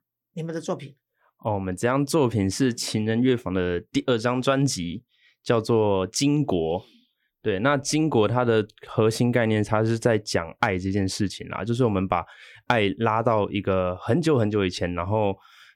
你们的作品？哦，我们这张作品是情人乐坊的第二张专辑，叫做《金国》。对，那《金国》它的核心概念，它是在讲爱这件事情啦、啊，就是我们把爱拉到一个很久很久以前，然后。